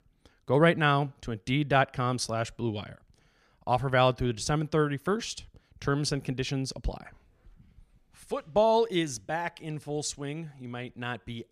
Go right now to Indeed.com slash BlueWire. Offer valid through December 31st. Terms and conditions apply. Football is back in full swing. You might not be